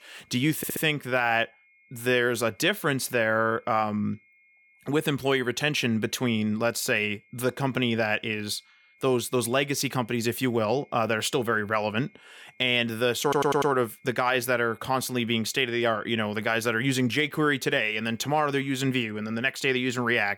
Do you think that? There's a difference there um, with employee retention between, let's say, the company that is those those legacy companies, if you will, uh, that are still very relevant, and the sort of the guys that are constantly being state of the art. You know, the guys that are using jQuery today, and then tomorrow they're using Vue, and then the next day they're using